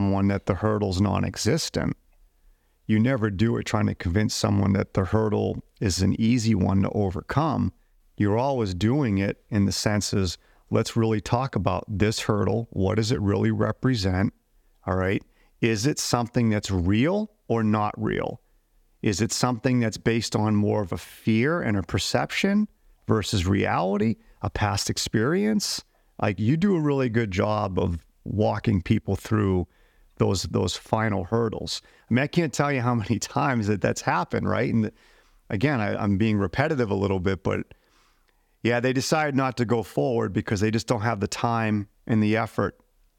that the hurdles non-existent you never do it trying to convince someone that the hurdle is an easy one to overcome you're always doing it in the sense is, let's really talk about this hurdle what does it really represent all right is it something that's real or not real is it something that's based on more of a fear and a perception Versus reality, a past experience, like you do a really good job of walking people through those those final hurdles. I mean, I can't tell you how many times that that's happened, right? And again, I, I'm being repetitive a little bit, but yeah, they decide not to go forward because they just don't have the time and the effort